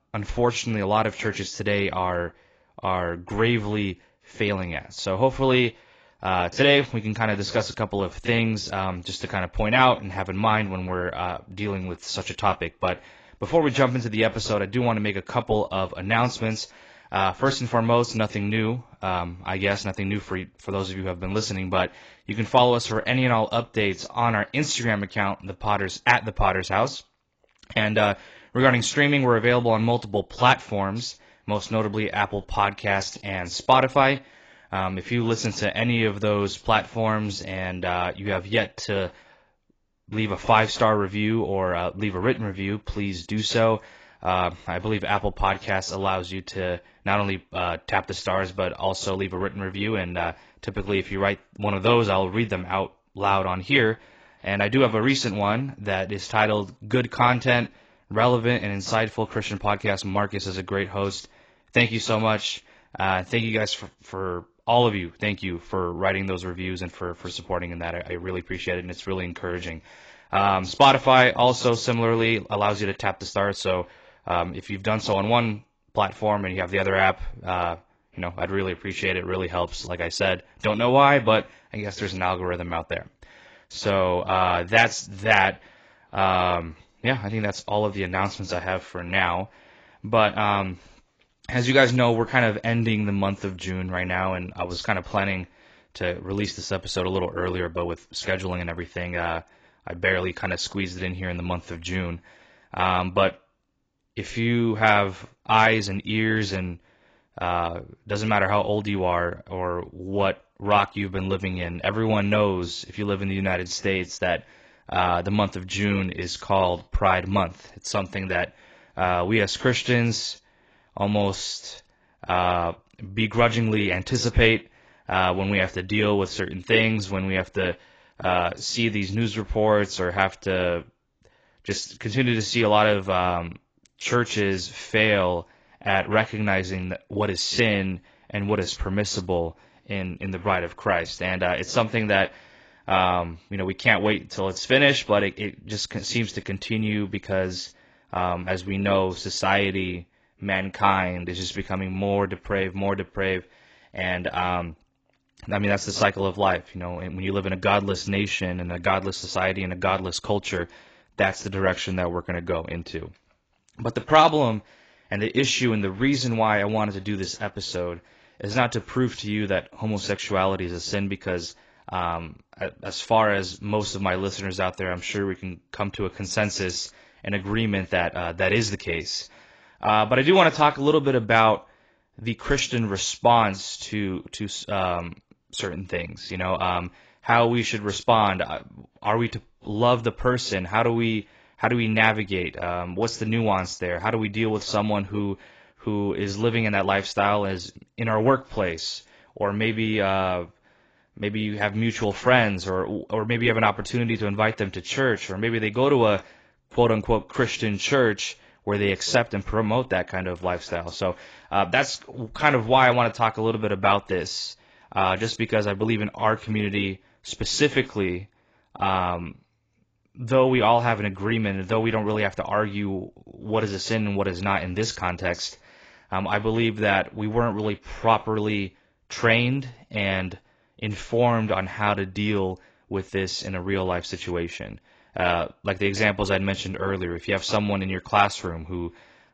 unfortunately, a lot of churches today are are gravely failing at. So, hopefully, uh, today we can kind of discuss a couple of things um, just to kind of point out and have in mind when we're uh, dealing with such a topic. But before we jump into the episode, I do want to make a couple of announcements. Uh, first and foremost, nothing new. Um, I guess nothing new for for those of you who have been listening. But you can follow us for any and all updates on our Instagram account, The Potters at The Potters House. And uh, regarding streaming, we're available on multiple platforms, most notably Apple Podcasts and Spotify. Um, if you listen to any of those platforms and uh, you have yet to leave a five-star review or uh, leave a written review, please do so. Uh, I believe Apple Podcasts allows you to not only uh, tap the stars but also leave a written review. And uh, typically, if you write one of those, I'll read them out loud on here. And I do have a recent one that is titled "Good Content, Relevant and Insightful Christian Podcast." Marcus is a great host. Thank you so much. Uh, thank you guys for, for all of you. Thank you for writing those reviews and for, for supporting in that. I, I really appreciate it, and it's really encouraging. Um, Spotify also similarly allows you to tap the stars. So If you've done so on one platform and you have the other app, uh, you know, I'd really appreciate it. It really helps. Like I said, don't know why, but I guess there's an algorithm out there. So uh, that's that. Um, Yeah, I think that's all of the announcements I have for now. But um, as you guys know, we're kind of ending the month of June right now. And I was kind of planning to release this episode a little earlier, but with scheduling and everything, uh, I barely kind of squeezed it in here in the month of June. Um, But if you have eyes and ears, and uh, doesn't matter how old you are or what rock you've been living in, everyone knows if you live in the United States that uh, the month of June is called Pride Month. It's something that uh, we as Christians almost uh, begrudgingly anticipate uh, when we have to deal with certain things, when we have to uh, see these news reports or have to just continue to see a lot of. Um, Churches fail at recognizing that what is sin and what is permissible in, in the bride of Christ. And uh, it's something that, um, you know, we can't wait until it's finished, but it, it just con- seems to continue because, um, as we know, society, mankind is just becoming more depraved, more depraved. And um, I mean, that's the cycle of life. You know, and when you live in a godless nation and a godless society and a godless culture, that's the direction that we're going to go into but the problem and the issue and the reason why i wanted to do this episode is not to prove to you that homosexuality is a sin because um, as far as most of my listeners out there i'm sure we can come to a consensus and agreement that uh, that is the case uh, but i do want to talk a little bit about the christian response to to um, certain things you know um, how we should respond are we to love the person how do we How do we navigate? Um, What's the nuance there? How do we deal with someone who, who is living in that lifestyle, as in our workplace, or maybe, uh, maybe you have mutual friends, or or maybe you have an opportunity to invite them to church, or maybe they go to a, quote unquote, Christian church where they accept and promote that kind of lifestyle. So uh, that's kind of why I want to talk a little bit about this, uh, just because I believe in our community specifically. Though we all have an agreement, though we don't really have to argue what is a sin and what is not in this context, um, I believe that we weren't really properly trained and informed on how to deal with this in a real life situation. Uh, like the examples I'd mentioned earlier, if you have someone in your classroom who,